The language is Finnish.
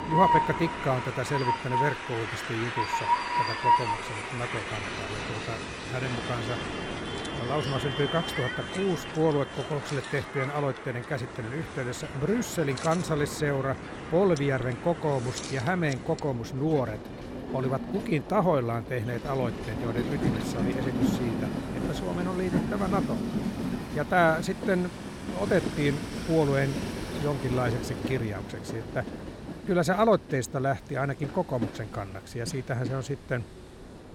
Juha-Pekka Tikka on tätä selvittänyt verkkouutisten jutussa tätä kokoomuksen Nato-kantaa ja tuota, hänen mukaansa Lausuma syntyi 2006 puoluekokoukselle tehtyjen aloitteiden käsittelyn yhteydessä Brysselin kansallisseura, Polvijärven kokoomus ja Hämeen kokoomus nuoret olivat kukin tahoillaan tehneet aloitteet, joiden ytimessä oli esitys siitä, että Suomen on liityttävä NATOon. Ja tämä sitten otettiin puolueen jonkinlaiseksi kirjaukseksi, että kyllä se aloitteista lähti ainakin kokomuksen kannaksi ja siitähän se on sitten